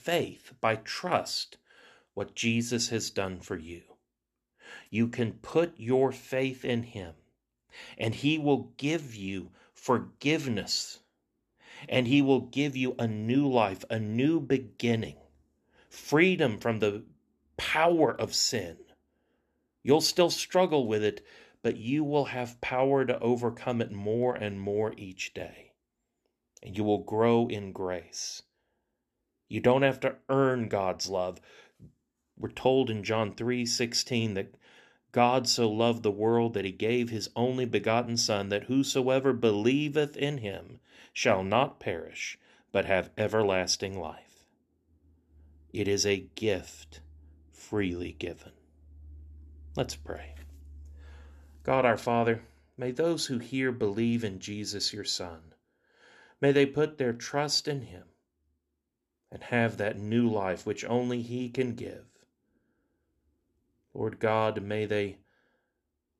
faith, by trust, what Jesus has done for you. You can put your faith in Him and He will give you forgiveness and he will give you a new life a new beginning freedom from the power of sin you'll still struggle with it but you will have power to overcome it more and more each day and you will grow in grace you don't have to earn god's love we're told in john 3:16 that God so loved the world that He gave His only begotten Son that whosoever believeth in Him shall not perish but have everlasting life. It is a gift freely given. Let's pray, God our Father. May those who here believe in Jesus your Son, may they put their trust in Him and have that new life which only He can give. Lord God, may they